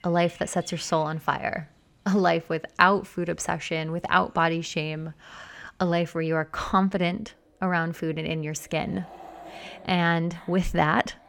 a life that sets your soul on fire, a life without food obsession, without body shame, a life where you are confident. Around food and in your skin, and with that